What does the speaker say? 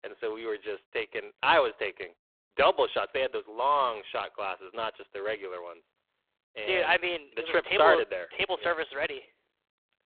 and so we were just taking. I was taking double shots. They had those long shot glasses, not just the regular ones. Dude, and I mean, the it trip was table, started there. Table yeah. service ready.